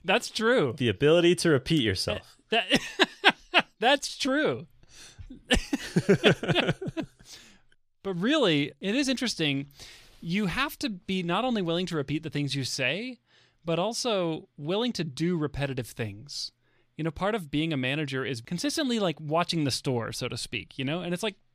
that's true. The ability to repeat yourself. That, that, that's true. but really, it is interesting. You have to be not only willing to repeat the things you say, but also willing to do repetitive things. You know, part of being a manager is consistently like watching the store, so to speak, you know? And it's like